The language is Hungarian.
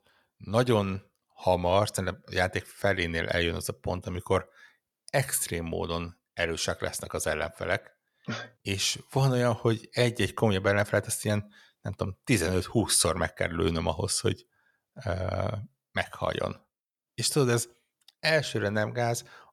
nagyon hamar, szerintem szóval a játék felénél eljön az a pont, amikor extrém módon erősek lesznek az ellenfelek, és van olyan, hogy egy-egy komolyabb ellenfelet, azt ilyen, nem tudom, 15-20 szor meg kell lőnöm ahhoz, hogy uh, meghaljon. És tudod, ez elsőre nem gáz,